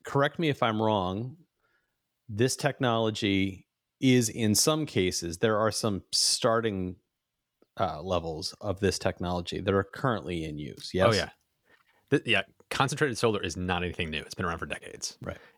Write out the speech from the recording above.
correct me if I'm wrong, this technology is in some cases, there are some starting uh, levels of this technology that are currently in use. Yes. Oh, yeah. Yeah. Concentrated solar is not anything new. It's been around for decades. Right.